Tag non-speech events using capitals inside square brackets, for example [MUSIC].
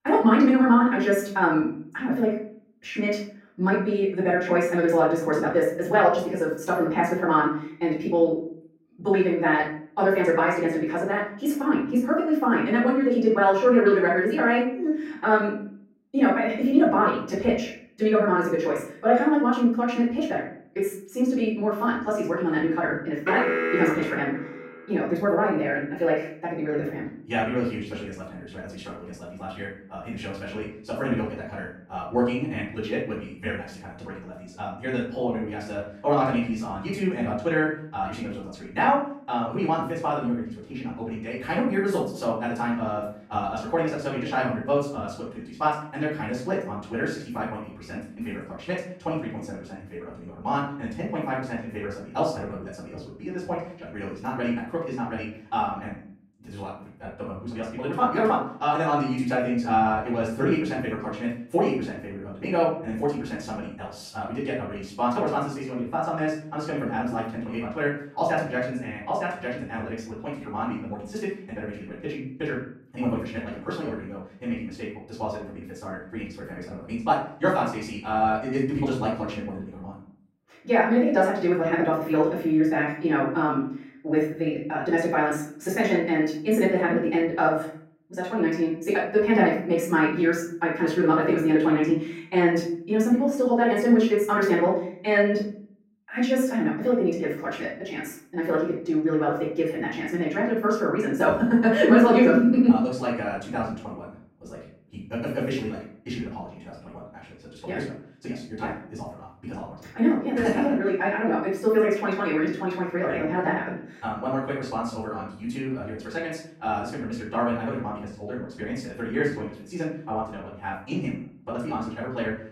I don't mind Domingo Herman. I just um I don't know, I feel like Schmidt might be the better choice i know there's a lot of discourse about this as well just because of stuff from the past with herman and people believing that other fans are biased against him because of that he's fine he's perfectly fine in that one year that he did well sure he had a really good record his era hmm. um you know if you need a body to pitch domingo herman is a good choice but i kind of like watching clark schmidt pitch better it's Seems to be more fun. Plus, he's working on that new cutter, and if that becomes a pitch for him, you know, there's more variety there, and I feel like that could be really good for him. Yeah, it'll be really huge, especially against left-handers. Right, that's what he struggled against lefties last year uh, in the show, especially. So for him to be able to get that cutter uh, working and legit would be very nice to kind of to break into lefties. Um, here, are the poll. I Remember, we asked uh, over on Lockdown Yankees on YouTube and on Twitter. Uh, you're seeing those results on screen now uh, who do you want in the fifth spot of the new york yankees rotation on opening day kind of weird results so at the time of uh, us recording this episode, we had just shy of 100 votes uh, split between the two spots, and they're kind of split on Twitter 65.8% in favor of Clark Schmidt, 23.7% in favor of Domingo Herman, and then 10.5% in favor of somebody else. I don't know who that somebody else would be at this point. Johnny Brito is not ready, Matt Crook is not ready. Um, and there's a lot if i don't know who somebody else people didn't respond you got to respond uh, and then on the youtube side of things uh, it was 38% in favor of clark schmidt 48% in favor of domingo and then 14% somebody else uh, we did get a response a couple of responses stacy you want to get your thoughts on this um, this is coming from adam's Life 1028 on twitter all stats and projections and all stats projections and analytics would point to herman being the more consistent and better major league ready pitching pitcher anyone voting for schmidt like him personally over domingo him making mistake disqualifying him from being the fifth starter for yankees twitter fan base i don't know what that means but your thoughts stacy uh, is, is, do people just like clark schmidt more than domingo herman yeah i mean i think it does have to do with what happened off the field a few years back you know um, with the uh, domestic violence suspension and incident that happened at the end of was that 2019? See, I, the pandemic makes my years, I kind of screw them up, but I think it was the end of 2019. And, you know, some people still hold that against him, which it's understandable. And I just, I don't know. I feel like they need to give Clark Schmidt a chance. And I feel like he could do really well if they give him that chance. I mean, they drafted him first for a reason. So [LAUGHS] might as well use him. [LAUGHS] uh, looks like uh, 2021 was like he o- officially like issued an apology in 2021 actually so just a couple yeah. of years ago so yes your time yeah. is all thrown off because all of ours is i know yeah the [LAUGHS] pandemic really I, I don't know it still feels like it's 2020 and we're into 2023 already yeah. like how did that happen um, one more quick response over on youtube uh, here in this first segment uh, this is coming from mr darwin i voted her mom because he's older and more experienced and at 30 years he's going into his fifth season i want to know what we have in him but let's be honest whichever player